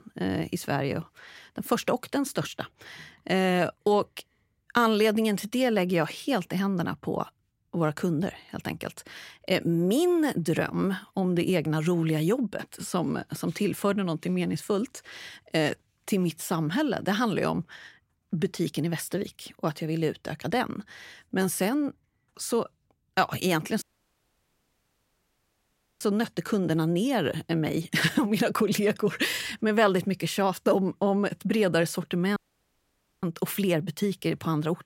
i Sverige. Den första och den största. Och Anledningen till det lägger jag helt i händerna på våra kunder. helt enkelt. Min dröm om det egna roliga jobbet som tillförde nåt meningsfullt till mitt samhälle, det handlar ju om butiken i Västervik och att jag ville utöka den. Men sen så, ja egentligen så nötte kunderna ner mig och mina kollegor med väldigt mycket tjat om, om ett bredare sortiment och fler butiker på andra